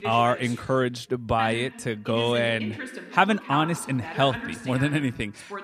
are encouraged by it to go and. Have an honest and healthy, more than anything,